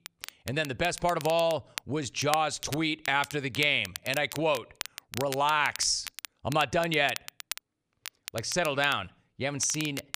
And then the best part of all was Jaws' tweet after the game. And I quote, Relax. I'm not done yet. Like, settle down. You haven't seen